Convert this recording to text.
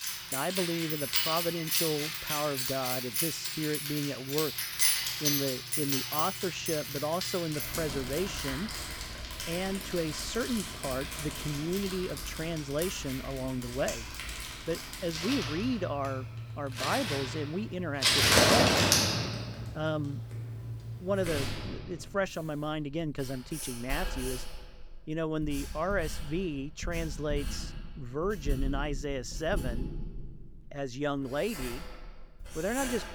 i believe in the providential power of god and his spirit being at work in the in the authorship but also in the preservation and to a certain part the community of translation along the way but as we read our our Bibles and we interact with the text, um, one of the it's fresh on my mind again because I'm teaching Matthew is, you know, when the RSV translates "virgin" in Isaiah seven as "young lady," well, they're not just